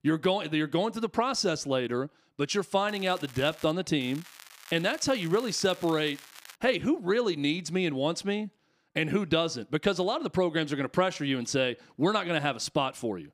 You're going, you're going through the process later, but you're finding out the depth on the team. And that's how you really separate hey, who really needs me and wants me? and who doesn't because a lot of the programs are going to pressure you and say we're not going to have a spot for you